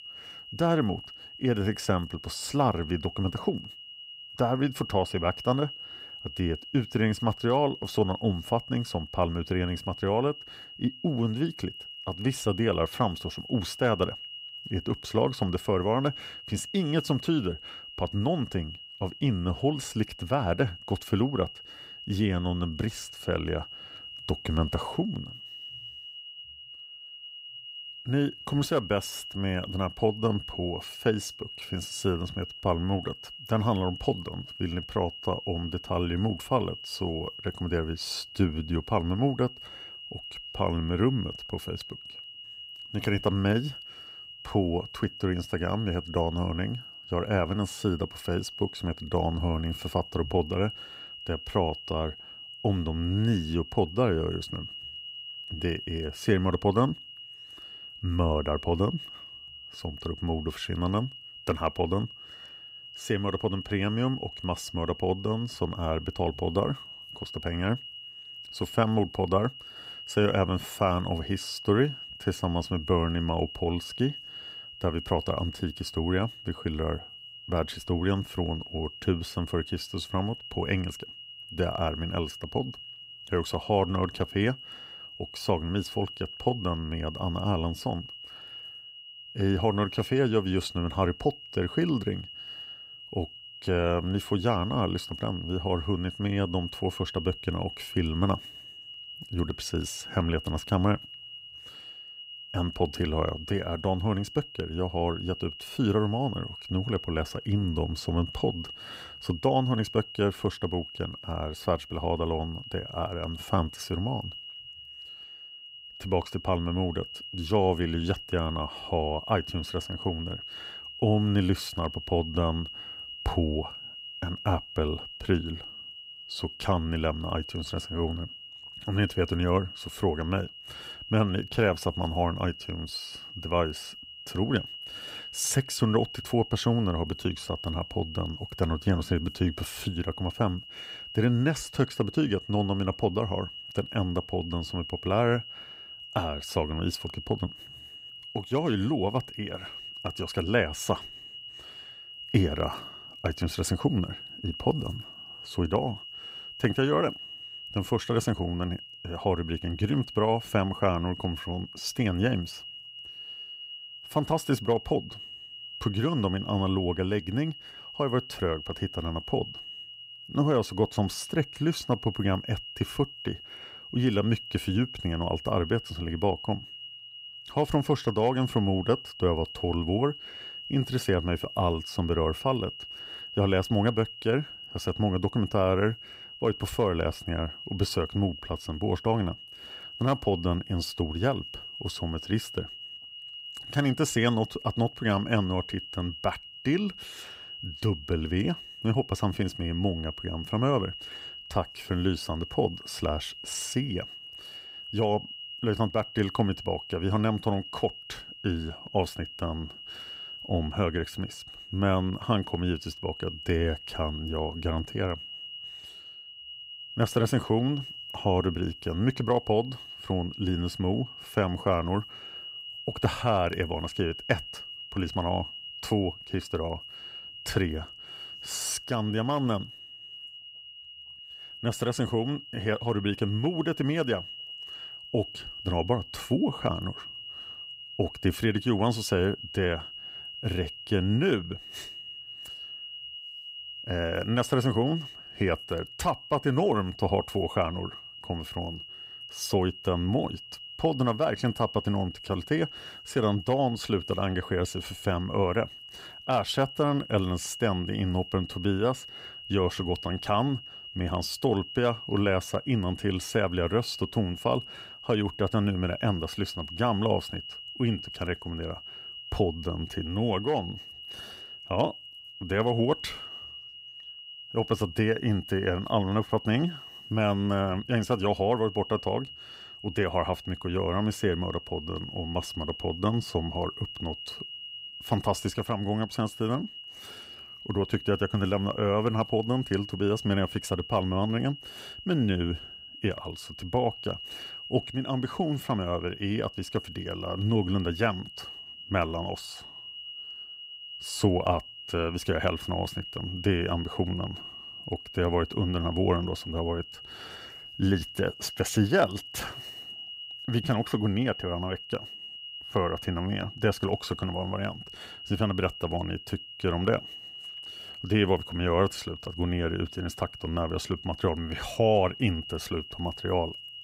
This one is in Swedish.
Däremot är det ett exempel på slarvig dokumentation. Därvid får ta sig i beaktande att det är ett utredningsmaterial av sådan omfattning som palmutredningsmaterialet är oundvikligt att vissa delar framstår som ostädade. I ett uppslag som det förevarande finns inget som tyder på att någonting av innehållslikt värde gått förlorat genom den bristfälliga dokumentation. Ni kommer att se bäst med den här podden på Facebook. Det finns en sida som heter Palmemordet. Den handlar om podden. Vill ni prata om detaljer i mordfallet så rekommenderar vi Studio Palmemordet och Palmerummet på Facebook. Ni kan hitta mig på Twitter och Instagram. Jag heter Dan Hörning. Jag har även en sida på Facebook som heter Dan Hörning, författare och poddare. Där jag pratar om de nio poddar jag gör just nu. Det är Seriemördarpodden, Mördarpodden, som tar upp mord och försvinnanden. Den här podden. Seriemördarpodden Premium och Massmördarpodden som är betalpoddar. Kostar pengar. Så fem mordpoddar. Sen är jag även fan of History tillsammans med Bernie Polsky där vi pratar antikhistoria. Vi skildrar världshistorien från år 1000 f.Kr. på engelska. Det är min äldsta podd. Jag gör också Hardnörd Café och Sagan podden med Anna Erlandsson. I Hardnörd Café gör vi just nu en Harry Potter-skildring. Och eh, Ni får gärna lyssna på den. Vi har hunnit med de två första böckerna och filmerna. gjorde precis Hemligheternas kammare. En podd tillhör jag, det är Dan Hörningsböcker. Jag har gett ut fyra romaner och nu håller jag på att läsa in dem som en podd. Så Dan Hörningsböcker, första boken, är Svärdspel Det är en fantasyroman. Tillbaks till Palmemordet. Jag vill ju jättegärna ha Itunes-recensioner. Om ni lyssnar på podden på en Apple-pryl så kan ni lämna Itunes-recensioner. Om ni inte vet hur ni gör, så fråga mig. Men det krävs att man har en iTunes-device, tror jag. 682 personer har betygsatt den här podden och den har ett genomsnittligt betyg på 4,5. Det är det näst högsta betyget någon av mina poddar har. Den enda podden som är populär är Sagan om Isfolket-podden. Och jag har ju lovat er att jag ska läsa era Itunes-recensioner i podden. Så idag tänkte jag göra det. Den första recensionen har rubriken Grymt bra Fem stjärnor kommer från Sten James. Fantastiskt bra podd. På grund av min analoga läggning har jag varit trög på att hitta denna podd. Nu har jag så alltså gott som sträcklyssnat på program 1-40 och gillar mycket fördjupningen och allt arbete som ligger bakom. Har från första dagen från mordet, då jag var 12 år intresserat mig för allt som berör fallet. Jag har läst många böcker, jag har sett många dokumentärer varit på föreläsningar och besökt modplatsen på årsdagarna. Den här podden är en stor hjälp och som ett Jag Kan inte se något, att något program ännu har titeln ”Bertil” w, Men jag hoppas han finns med i många program framöver. Tack för en lysande podd. Slash C. Ja, löjtnant Bertil kommer tillbaka. Vi har nämnt honom kort i avsnitten om högerextremism. Men han kommer givetvis tillbaka, det kan jag garantera. Nästa recension har rubriken Mycket bra podd från Linus Mo, fem stjärnor. Och det här är vad han har skrivit. Ett, Polisman A. 2. Christer A. 3. Skandiamannen. Nästa recension har rubriken Mordet i media. Och den har bara två stjärnor. Och det är Fredrik Johan som säger Det räcker nu. Eh, nästa recension heter Tappat enormt och har två stjärnor kommer från Soiten Mojt. Podden har verkligen tappat enormt i kvalitet sedan Dan slutade engagera sig för fem öre. Ersättaren eller den ständiga inhopparen Tobias gör så gott han kan med hans stolpiga och läsa till sävliga röst och tonfall har gjort det att han numera endast lyssnar på gamla avsnitt och inte kan rekommendera podden till någon. Ja, det var hårt. Jag hoppas att det inte är en allmän uppfattning, men jag inser att jag har varit borta ett tag, och det har haft mycket att göra med seriemördarpodden och massmördarpodden, som har uppnått fantastiska framgångar på senaste tiden. Då tyckte jag att jag kunde lämna över den här podden till Tobias, medan jag fixade Palmevandringen, men nu är jag alltså tillbaka. Och Min ambition framöver är att vi ska fördela någorlunda jämnt mellan oss, Så att vi ska göra hälften av avsnitten. Det är ambitionen. Och det har varit under den här våren då som det har varit lite speciellt. Vi kan också gå ner till varannan vecka för att hinna med. Det skulle också kunna vara en variant. Ni får gärna berätta vad ni tycker om det. Och det är vad vi kommer göra till slut. Att gå ner i utgivningstakten när vi har slut på material. Men vi har inte slut på material